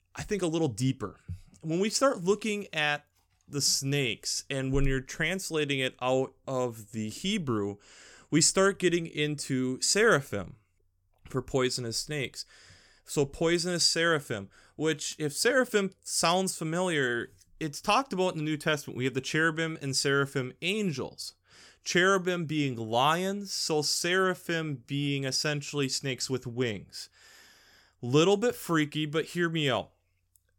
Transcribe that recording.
I think a little deeper. When we start looking at the snakes and when you're translating it out of the Hebrew, we start getting into seraphim for poisonous snakes. So poisonous seraphim, which if seraphim sounds familiar, it's talked about in the New Testament. We have the cherubim and seraphim angels. Cherubim being lions, so seraphim being essentially snakes with wings. Little bit freaky, but hear me out.